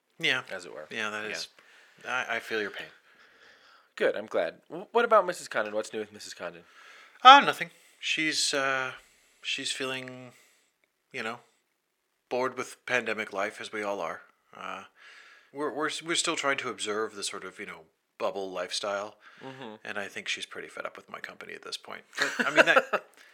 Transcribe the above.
yeah as it were yeah that yeah. is I, I feel your pain Good. I'm glad. What about Mrs. Condon? What's new with Mrs. Condon? Oh, uh, nothing. She's uh, she's feeling, you know, bored with pandemic life as we all are. Uh, we're we're we're still trying to observe the sort of you know bubble lifestyle, mm-hmm. and I think she's pretty fed up with my company at this point. But, I mean that